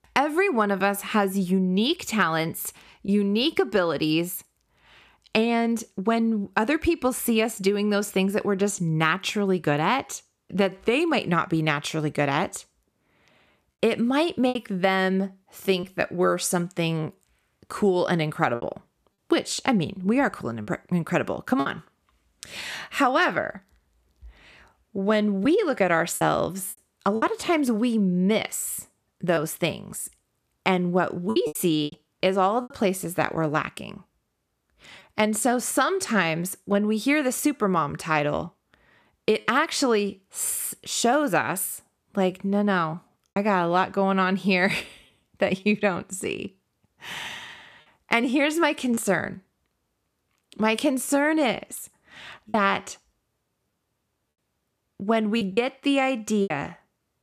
Every one of us has unique talents, unique abilities. And when other people see us doing those things that we're just naturally good at, that they might not be naturally good at, it might make them think that we're something cool and incredible. Which, I mean, we are cool and imp- incredible. Come on. However, when we look at ourselves, a lot of times we miss those things. And what we see is all the places that we're lacking. And so sometimes when we hear the Supermom title, it actually s- shows us like, no, no, I got a lot going on here that you don't see. And here's my concern. My concern is that when we get the idea